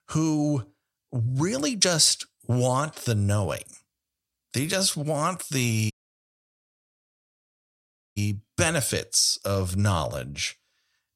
who really just want the knowing. They just want the benefits of knowledge.